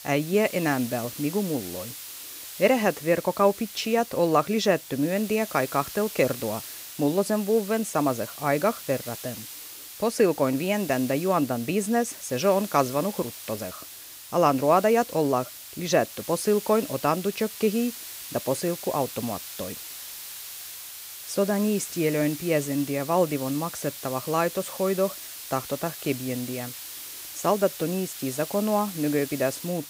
äijä enämbel migu mulloi. Erehet verkokaupitsijat olla lisätty myöntiä kai kahtel kertoa, mullosen vuoden samazeh aigah verraten. Posilkoin vienden da juandan bisnes se jo on kasvanut ruttozeh. Alan ruodajat olla lisätty posilkoin otandu čökkehi, da posilku automattoi sodanistielöin piesendiä valdivon maksettava laitoshoidoh tahtota kebiendiä. Saldattu niistiisakonoa zakonua pitäisi